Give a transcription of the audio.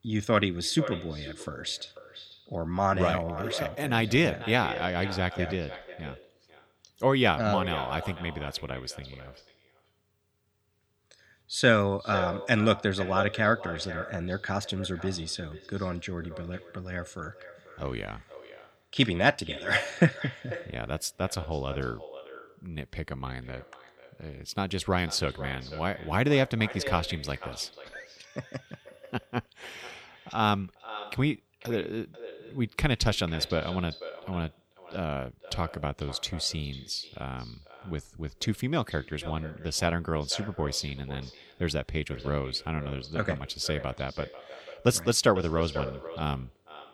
you thought he was Superboy at first, or Monel, right. or something. And I did, yeah, yeah I, I exactly yeah. did, yeah. Or yeah, uh, Monel. I think maybe that's what I was thinking of. So, um, and look, there's a lot of characters, and, and their costumes are busy. So good on Jordy Belair for. Oh, yeah. keeping that together. yeah, that's that's a whole other nitpick of mine. That it's not just Ryan Sook, man. Why why do they have to make these costumes like this? um can we uh, we kind of touched on this but I want to I want uh talk about those two scenes um with with two female characters one the Saturn girl and Superboy scene and then there's that page with Rose I don't know there's, there's okay. not much to say about that but let's right. let's start with the Rose one um